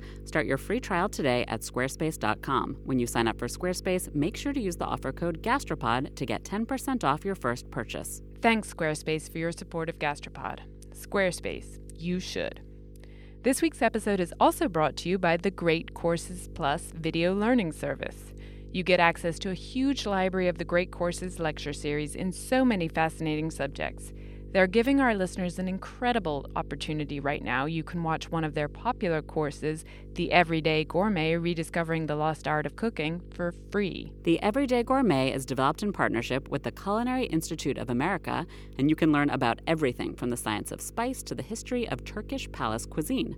Start your free trial today at squarespace.com. When you sign up for Squarespace, make sure to use the offer code GASTROPOD to get 10% off your first purchase. Thanks, Squarespace, for your support of GASTROPOD. Squarespace, you should. This week's episode is also brought to you by the Great Courses Plus video learning service. You get access to a huge library of the Great Courses lecture series in so many fascinating subjects. They're giving our listeners an incredible opportunity right now. You can watch one of their popular courses, The Everyday Gourmet Rediscovering the Lost Art of Cooking, for free. The Everyday Gourmet is developed in partnership with the Culinary Institute of America, and you can learn about everything from the science of spice to the history of Turkish palace cuisine.